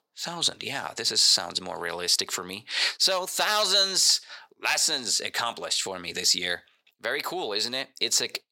thousand. Yeah, this is, sounds more realistic for me. So thousands lessons accomplished for me this year. Very cool, isn't it? It's, a,